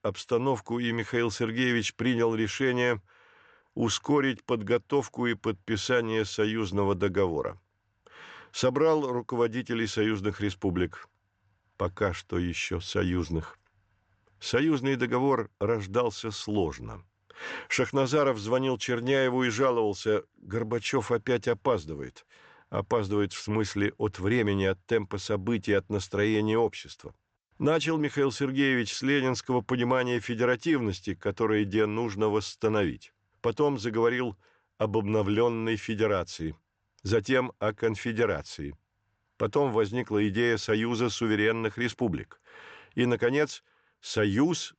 обстановку, и Михаил Сергеевич принял решение ускорить подготовку и подписание союзного договора. Собрал руководителей союзных республик пока что еще союзных. Союзный договор рождался сложно. Шахназаров звонил Черняеву и жаловался, «Горбачев опять опаздывает». Опаздывает в смысле от времени, от темпа событий, от настроения общества. Начал Михаил Сергеевич с ленинского понимания федеративности, которое где нужно восстановить. Потом заговорил об обновленной федерации. Затем о конфедерации. Потом возникла идея Союза суверенных республик. И, наконец, Союз